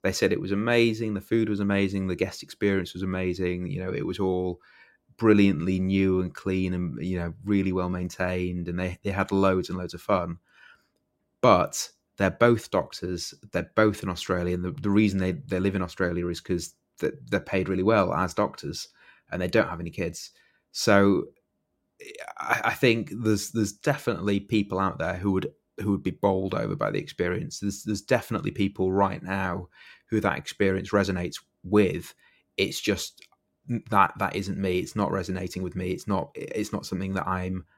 they said it was amazing the food was amazing the guest experience was amazing you know it was all Brilliantly new and clean and you know, really well maintained, and they, they had loads and loads of fun. But they're both doctors, they're both in Australia, and the, the reason they they live in Australia is because they, they're paid really well as doctors and they don't have any kids. So I, I think there's there's definitely people out there who would who would be bowled over by the experience. There's there's definitely people right now who that experience resonates with. It's just that that isn't me it's not resonating with me it's not it's not something that i'm